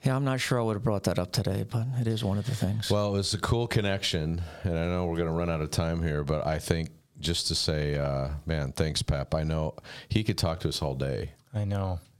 yeah i'm not sure i would have brought that up today but it is one of the things well it was a cool connection and i know we're going to run out of time here but i think just to say uh, man thanks pep i know he could talk to us all day i know